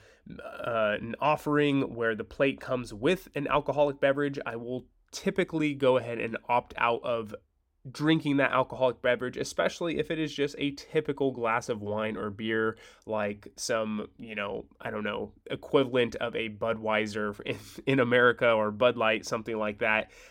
uh, an offering where the plate comes with an alcoholic beverage i will typically go ahead and opt out of Drinking that alcoholic beverage, especially if it is just a typical glass of wine or beer, like some, you know, I don't know, equivalent of a Budweiser in America or Bud Light, something like that.